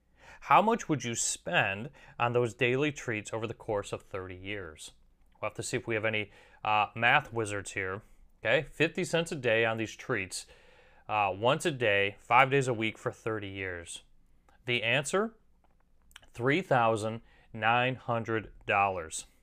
how much would you spend on those daily treats over the course of 30 years we'll have to see if we have any uh, math wizards here okay 50 cents a day on these treats uh, once a day five days a week for 30 years the answer